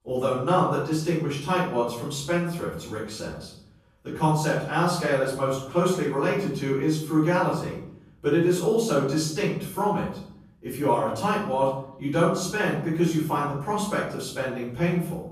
although none that distinguish tightwads from spendthrifts, Rick says. The concept our scale is most closely related to is frugality, but it is also distinct from it. If you are a tightwad, you don't spend because you find the prospect of spending painful.